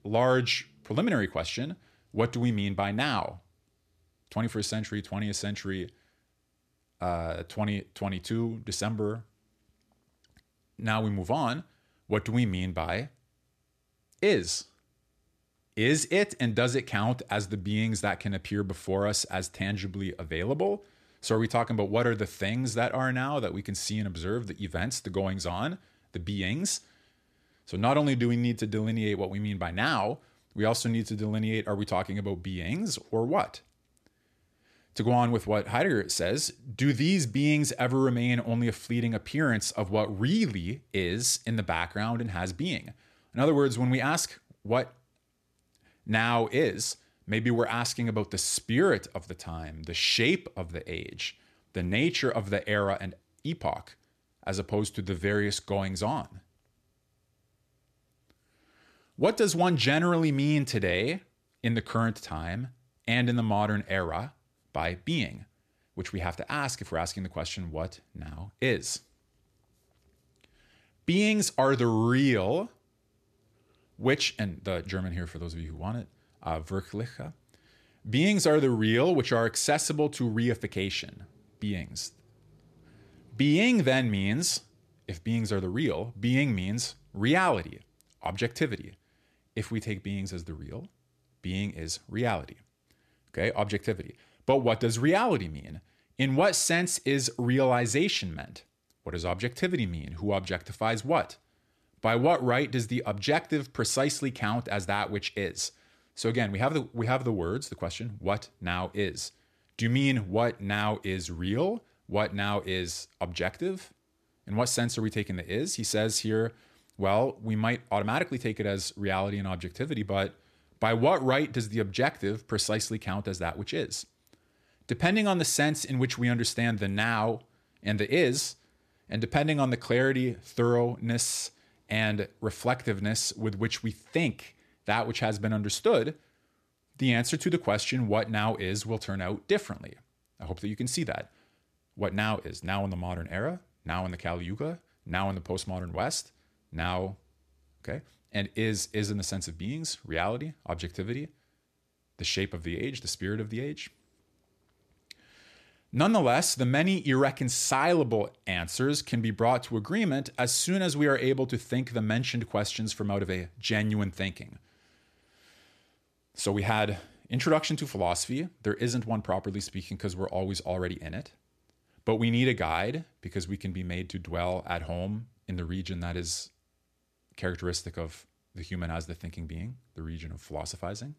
large preliminary question, what do we mean by now? 21st century, 20th century, uh, 2022, 20, December. Now we move on. What do we mean by is? Is it and does it count as the beings that can appear before us as tangibly available? So, are we talking about what are the things that are now that we can see and observe, the events, the goings on, the beings? So, not only do we need to delineate what we mean by now, we also need to delineate are we talking about beings or what? To go on with what Heidegger says, do these beings ever remain only a fleeting appearance of what really is in the background and has being? In other words, when we ask what now is, maybe we're asking about the spirit of the time, the shape of the age, the nature of the era and epoch, as opposed to the various goings on. What does one generally mean today in the current time and in the modern era? By being, which we have to ask if we're asking the question, what now is? Beings are the real, which, and the German here for those of you who want it, uh, wirklich. Beings are the real, which are accessible to reification. Beings. Being then means, if beings are the real, being means reality, objectivity. If we take beings as the real, being is reality. Okay, objectivity. But what does reality mean? In what sense is realization meant? What does objectivity mean? Who objectifies what? By what right does the objective precisely count as that which is? So again, we have the we have the words, the question, what now is? Do you mean what now is real? What now is objective? In what sense are we taking the is? He says here, well, we might automatically take it as reality and objectivity, but by what right does the objective precisely count as that which is? Depending on the sense in which we understand the now and the is, and depending on the clarity, thoroughness, and reflectiveness with which we think that which has been understood, the answer to the question, what now is, will turn out differently. I hope that you can see that. What now is, now in the modern era, now in the Kali Yuga, now in the postmodern West, now, okay, and is, is in the sense of beings, reality, objectivity, the shape of the age, the spirit of the age nonetheless the many irreconcilable answers can be brought to agreement as soon as we are able to think the mentioned questions from out of a genuine thinking so we had introduction to philosophy there isn't one properly speaking because we're always already in it but we need a guide because we can be made to dwell at home in the region that is characteristic of the human as the thinking being the region of philosophizing